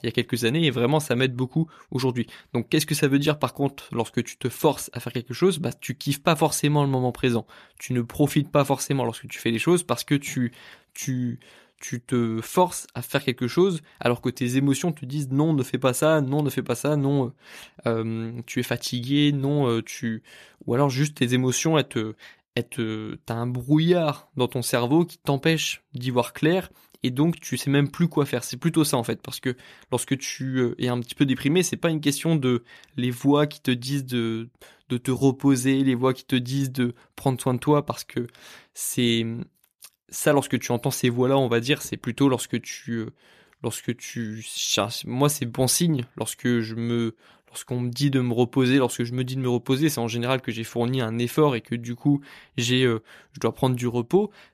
il y a quelques années et vraiment ça m'aide beaucoup aujourd'hui. Donc qu'est-ce que ça veut dire par contre lorsque tu te forces à faire quelque chose, bah tu kiffes pas forcément le moment présent, tu ne profites pas forcément lorsque tu fais les choses parce que tu tu tu te forces à faire quelque chose alors que tes émotions te disent non ne fais pas ça non ne fais pas ça non euh, euh, tu es fatigué non euh, tu ou alors juste tes émotions elles te elles te t'as un brouillard dans ton cerveau qui t'empêche d'y voir clair et donc tu sais même plus quoi faire c'est plutôt ça en fait parce que lorsque tu es un petit peu déprimé c'est pas une question de les voix qui te disent de de te reposer les voix qui te disent de prendre soin de toi parce que c'est ça lorsque tu entends ces voix là on va dire c'est plutôt lorsque tu lorsque tu moi c'est bon signe lorsque je me lorsqu'on me dit de me reposer lorsque je me dis de me reposer c'est en général que j'ai fourni un effort et que du coup j'ai euh, je dois prendre du repos